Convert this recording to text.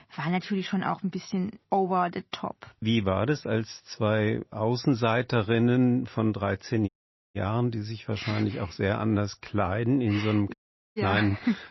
waren natürlich schon auch ein bisschen over-the-top. Wie war das als zwei Außenseiterinnen von 13 Jahren, die sich wahrscheinlich auch sehr anders kleiden in so einem kleinen...